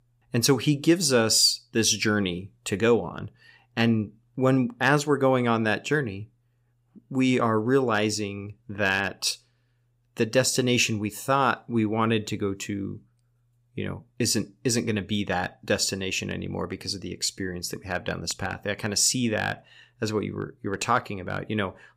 And so he gives us this journey to go on. And when as we're going on that journey, we are realizing that the destination we thought we wanted to go to, you know, isn't isn't going to be that destination anymore because of the experience that we have down this path. I kind of see that as what you were you were talking about, you know,